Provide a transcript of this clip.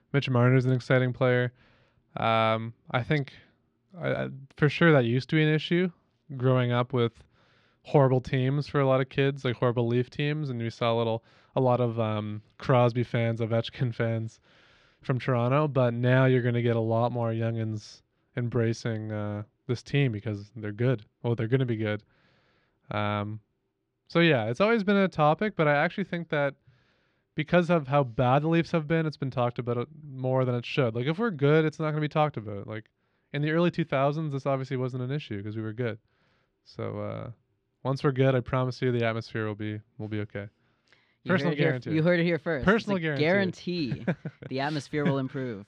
Mitch Marner's an exciting player. Um I think I, I, for sure that used to be an issue growing up with horrible teams for a lot of kids, like horrible leaf teams. And we saw a little a lot of um Crosby fans, etchkin fans from Toronto. But now you're gonna get a lot more youngins embracing uh this team because they're good. Oh, well, they're gonna be good. Um so yeah, it's always been a topic, but I actually think that because of how bad the Leafs have been, it's been talked about more than it should. Like if we're good, it's not going to be talked about. Like in the early two thousands, this obviously wasn't an issue because we were good. So uh, once we're good, I promise you the atmosphere will be will be okay. You Personal guarantee. Here, you heard it here first. Personal guarantee. guarantee the atmosphere will